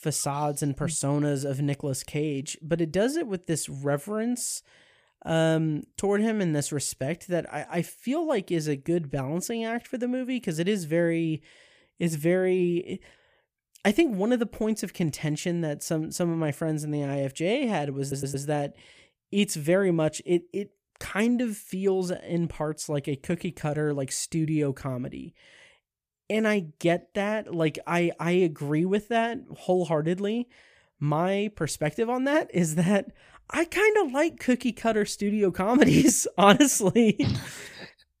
facades and personas of Nicolas Cage, but it does it with this reverence um toward him in this respect that I, I feel like is a good balancing act for the movie because it is very is very I think one of the points of contention that some some of my friends in the IFJ had was that it's very much it it kind of feels in parts like a cookie cutter like studio comedy. And I get that. Like I I agree with that wholeheartedly. My perspective on that is that I kind of like Cookie Cutter Studio comedies honestly.